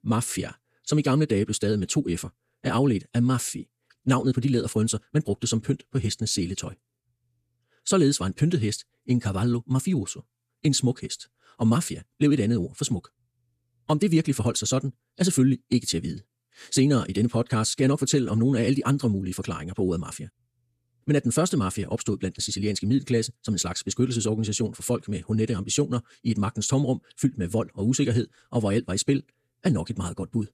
Mafia, som i gamle dage blev stadig med to F'er, er afledt af maffi, navnet på de læderfrønser, man brugte som pynt på hestenes seletøj. Således var en pyntet hest en cavallo mafioso, en smuk hest, og mafia blev et andet ord for smuk. Om det virkelig forholdt sig sådan, er selvfølgelig ikke til at vide. Senere i denne podcast skal jeg nok fortælle om nogle af alle de andre mulige forklaringer på ordet mafia. Men at den første mafia opstod blandt den sicilianske middelklasse som en slags beskyttelsesorganisation for folk med honette ambitioner i et magtens tomrum fyldt med vold og usikkerhed, og hvor alt var i spil, er nok et meget godt bud.